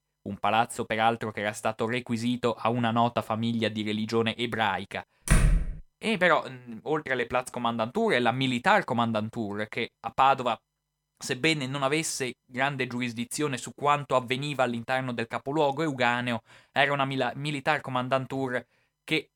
un palazzo peraltro che era stato requisito a una nota famiglia di religione ebraica e però oltre alle plaz comandanture, la militar comandanture che a Padova, sebbene non avesse grande giurisdizione su quanto avveniva all'interno del capoluogo euganeo, era una militar comandanture che